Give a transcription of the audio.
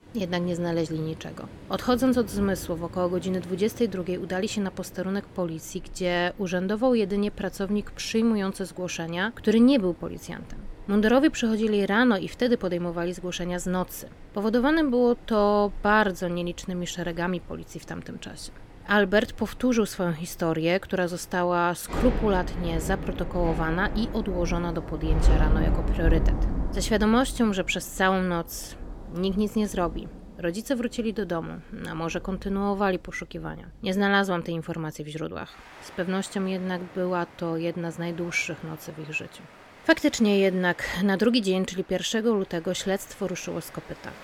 Jednak nie znaleźli niczego. Odchodząc od zmysłu, w około godziny 22 udali się na posterunek policji, gdzie urzędował jedynie pracownik przyjmujący zgłoszenia, który nie był policjantem. Munderowi przychodzili rano i wtedy podejmowali zgłoszenia z nocy. Powodowane było to bardzo nielicznymi szeregami policji w tamtym czasie. Albert powtórzył swoją historię, która została skrupulatnie zaprotokołowana i odłożona do podjęcia rano jako priorytet. Ze świadomością, że przez całą noc... Nikt nic nie zrobi. Rodzice wrócili do domu, a może kontynuowali poszukiwania. Nie znalazłam tej informacji w źródłach. Z pewnością jednak była to jedna z najdłuższych nocy w ich życiu. Faktycznie jednak na drugi dzień, czyli 1 lutego, śledztwo ruszyło z kopyta.